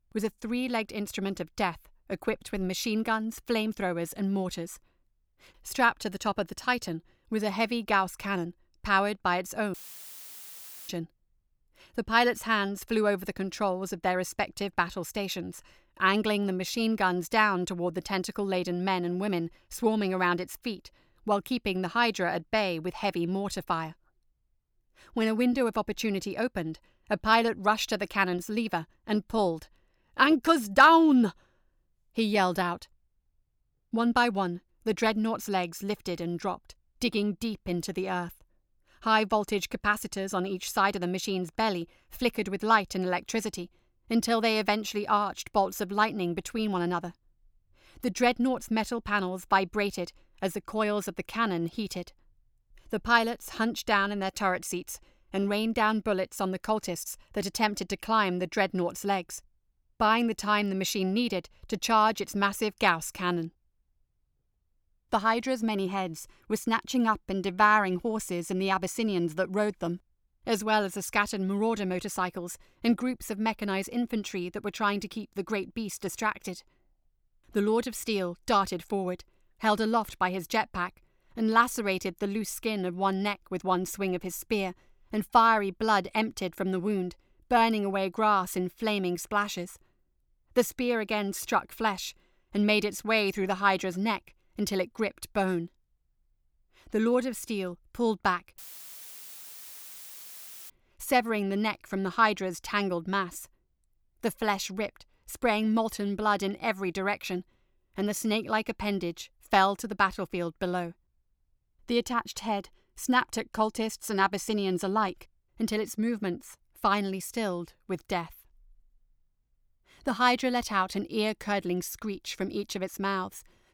was a three legged instrument of death equipped with machine guns, flamethrowers, and mortars. Strapped to the top of the Titan was a heavy Gauss cannon, powered by its own engine. The pilot's hands flew over the controls of their respective battle stations, angling the machine guns down toward the tentacle laden men and women swarming around its feet, while keeping the Hydra at bay with heavy mortar fire. When a window of opportunity opened, a pilot rushed to the cannon's lever and pulled. Anchors down! he yelled out. One by one, the dreadnought's legs lifted and dropped, digging deep into the earth. High voltage capacitors on each side of the machine's belly flickered with light and electricity, until they eventually arched bolts of lightning between one another. The dreadnought's metal panels vibrated as the coils of the cannon heated. The pilots hunched down in their turret seats and rained down bullets on the cultists that attempted to climb the Dreadnought's legs, buying the time the machine needed to charge its massive Gauss cannon. The Hydra's many heads were snatching up and devouring horses and the Abyssinians that rode them, as well as the scattered marauder motorcycles and groups of mechanized infantry that were trying to keep the great beast distracted. The Lord of Steel darted forward, held aloft by his jetpack and lacerated the loose skin of one neck with one swing of his spear and fiery blood emptied from the wound burning away grass in flaming splashes the spear again struck flesh and made its way through the hydra's neck until it gripped bone the lord of steel pulled back severing the neck from the hydra's tangled mass the flesh ripped spraying molten blood in every direction and the snake-like appendage fell to the battlefield below the attached head snapped at cultists and Abyssinians alike until its movements finally stilled with death. The Hydra let out an ear-curdling screech from each of its mouths,